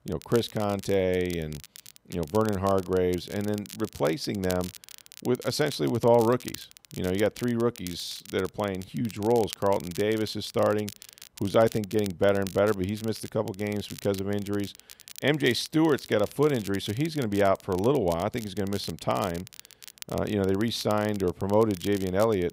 you know, Chris Conte and you know vernon hargraves and then replacing them with essentially with all rookies you know you got three rookies that are playing huge roles carlton davis is starting who's i think getting better and better but he's missed a couple games because of injuries mj stewart's got a foot injury so he's going to be out for a little while i think he's going to miss some time uh, you know they re-signed or promoted jv and